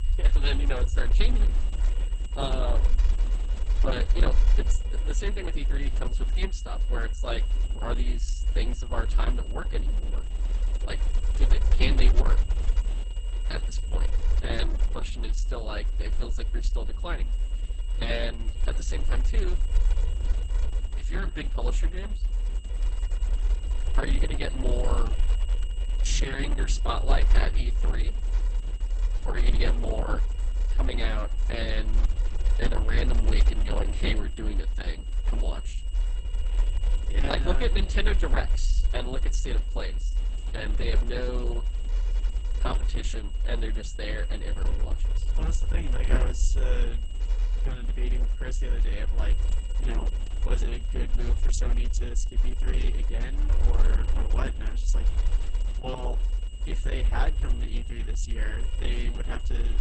and then, you know, it started changing. Um, but you know, it's th- the same thing with E3 comes with GameStop, where it's like, are these things of our time that work anymore? Like, do they can they work at this point? And the question is still like, it feels like they're still declining. And at the same time, too, if you're a big publisher, James, are you gonna get more Sharing your spotlight at E3, or are you gonna get more coming out and in a random week and going, "Hey, we're doing a thing, come watch." Yeah, like no. look at Nintendo directs and look at State of Plays, and they have no competition, and they're just there, and everyone watches. Well, that's the thing. Like I was uh, kind of debating with Chris the other day of like, you know, was it a good move for Sony to skip E3 again, or or what? And I was just like. Well, if they had come to E3 this year, they would have to